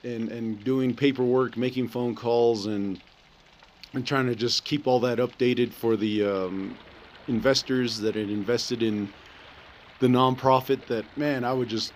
and and doing paperwork, making phone calls and, and trying to just keep all that updated for the um, investors that had invested in, the nonprofit. That man, I would just